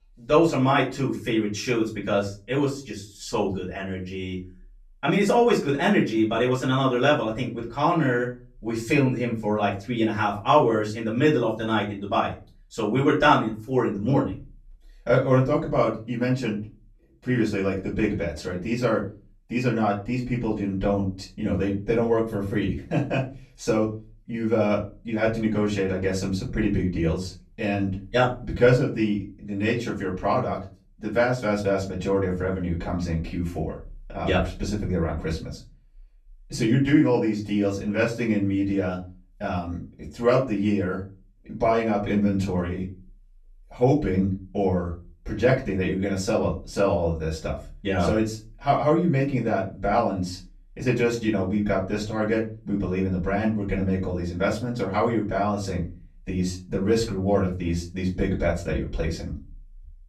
those are my two favorite shoots because it was just so good energy. I mean, it's always good energy, but it was on another level. I think with Connor, we filmed him for like three and a half hours in the middle of the night in Dubai, so we were done at four in the morning. I, I want to talk about you mentioned previously, like the big bets, right? These are these are not these people do don't you know they they don't work for free. so you've uh, you had to negotiate i guess some, some pretty big deals and yeah because of the the nature of your product the vast vast vast majority of revenue comes in q4 uh, yeah. specifically around christmas so you're doing all these deals investing in media um, throughout the year buying up inventory hoping or projecting that you're going to sell, sell all of this stuff yeah so it's how, how are you making that balance is it just you know we've got this target we believe in the brand we're going to make all these investments or how are you balancing these the risk reward of these these big bets that you're placing?